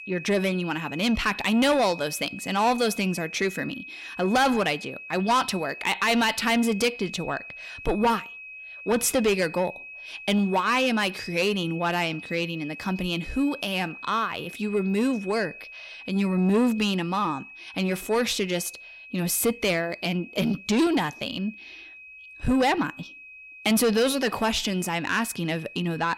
you're driven you want to have an impact i know all those things and all of those things are true for me i love what i do i want to work I, i'm at times addicted to work but why what's the bigger goal and why am i creating what i am creating in the company and who am i if you remove work and you remove being a mom and you're forced to just you know sit there and and do nothing who am i and so those are the questions i'm asking of you know